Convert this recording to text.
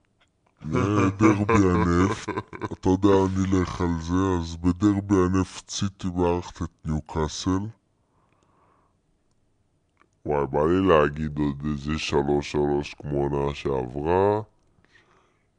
דרבי הנפט, אתה יודע, אני אלך על זה, אז בדרבי הנפט ציטי בארכת את ניו קאסל. וואי, בא לי להגיד עוד איזה 3-3 כמו שעברה.